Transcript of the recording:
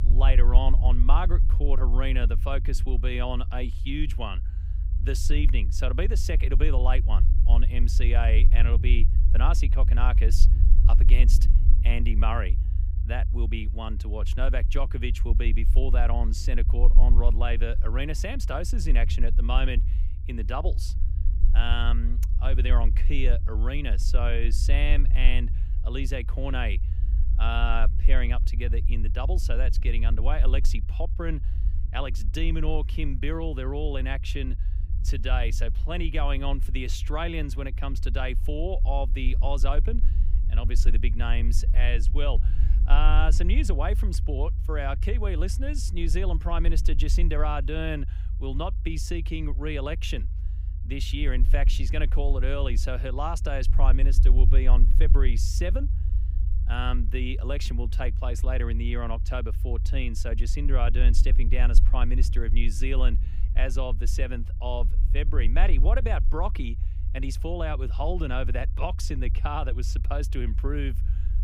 later on on Margaret Court Arena, the focus will be on a huge one this evening. So it'll be the second, it'll be the late one on MCA, and it'll be the Nasi Kokonakis up against Andy Murray. That will be one to watch. Novak Djokovic will be before that on centre court on Rod Laver Arena. Sam Stos is in action at the moment in the doubles um, over there on Kia Arena. So Sam and Elise Cornet. Uh, pairing up together in the doubles. so that's getting underway. Alexi Poprin, Alex Demonor, Kim Birrell, they're all in action today. So, plenty going on for the Australians when it comes to day four of the Oz Open, and obviously the big names as well. Uh, some news away from sport for our Kiwi listeners New Zealand Prime Minister Jacinda Ardern will not be seeking re election this year. In fact, she's going to call it early. So, her last day as Prime Minister will be on February 7. Um, the election will take place later in the year on October 14. So Jacinda Ardern stepping down as Prime Minister of New Zealand as of the 7th of February. Matty, what about Brocky and his fallout with Holden over that box in the car that was supposed to improve